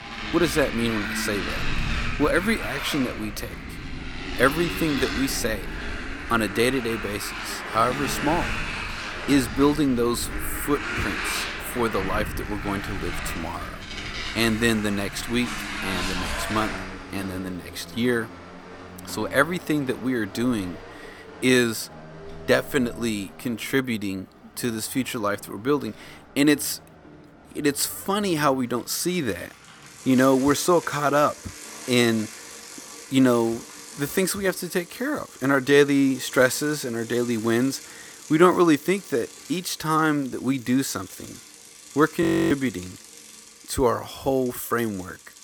What does that mean when I say that? Well, every action that we take, everything that we say on a day to day basis, however small, is building those footprints for the life that we're going to live tomorrow. And then the next week, and the next month and then the next year. So everything that we are doing is definitely contributing to this future life that we're building and it's it's funny how we don't see that. You know, we're so caught up in you know the things we have to take care of in our daily stresses and our daily wins. We don't really think that each time that we do something we're contributing to our whole framework